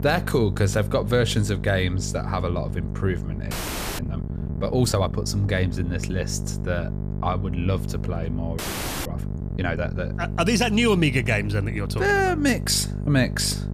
they're cool because they've got versions of games that have a lot of improvement in them. but also i've put some games in this list that i would love to play more of. You know that that uh, are these that new amiga games then that you're talking uh, about? mix a mix